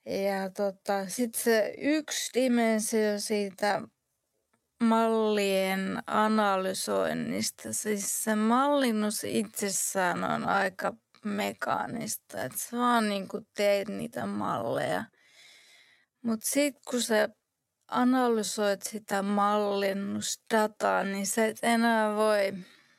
Ja tota, sitten se yksi dimensio siitä mallien analysoinnista, siis se mallinnus itsessään on aika mekaanista, että sä vaan niin teet niitä malleja. Mutta sitten kun se analysoit sitä mallinnusdataa, niin sä et enää voi...